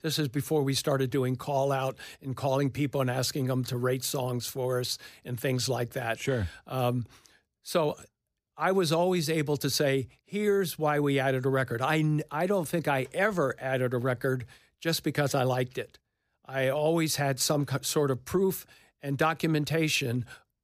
this is before we started doing call out and calling people and asking them to rate songs for us and things like that sure um, so i was always able to say here's why we added a record i, I don't think i ever added a record just because I liked it. I always had some sort of proof and documentation